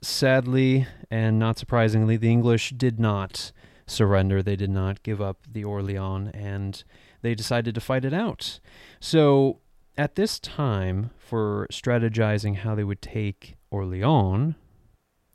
sadly and not surprisingly the english did not surrender they did not give up the orleans and they decided to fight it out so at this time for strategizing how they would take orleans